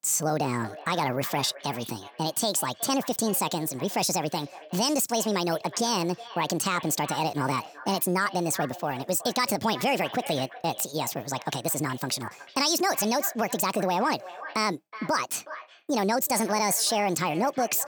slow down i gotta refresh everything and it takes like 10 or 15 seconds and refreshes everything then displays me my note again, where I can tap and start to edit and all that. And it's not been this way before. And it was—it got to the point very, very quickly at at CES where it was like, okay, this is non-functional. And I use Notes, and Notes worked exactly the way I wanted. Um, but you know, Notes doesn't let us share entire notebooks